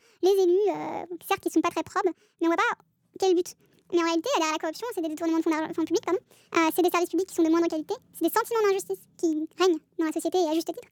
les élus, euh, certes qui ne sont pas très probes, mais on ne voit pas quel est le but. Mais en réalité, derrière la corruption, c'est des détournements de fonds, fonds publics euh, c'est des services publics qui sont de moindre qualité. C'est des sentiments d'injustice qui règnent dans la société et à juste titre,